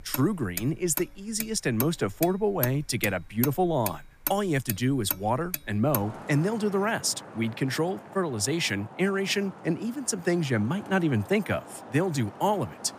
True Green is the easiest and most affordable way to get a beautiful lawn. All you have to do is water and mow, and they'll do the rest: weed control, fertilization, aeration, and even some things you might not even think of. They'll do all of it,